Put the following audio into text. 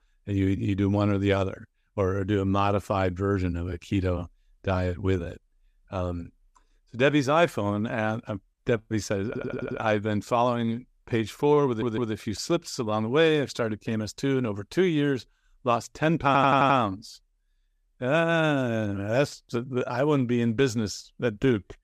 and you you do one or the other or do a modified version of a keto diet with it. Um, so, Debbie's iPhone, and uh, Debbie says, I've been following page four with a few slips along the way. I've started KMS2 and over two years lost 10 pounds. Uh, that's, I wouldn't be in business at Duke